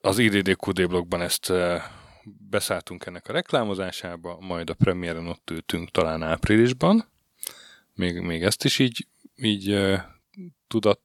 az IDD QD ezt Beszálltunk ennek a reklámozásába, majd a premiéren ott ültünk talán áprilisban, még, még ezt is így így